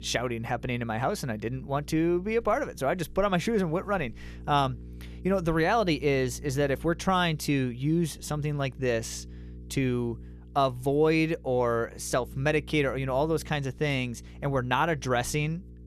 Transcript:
shouting happening in my house and I didn't want to be a part of it. So I just put on my shoes and went running. Um, you know the reality is is that if we're trying to use something like this to avoid or self-medicate or you know all those kinds of things and we're not addressing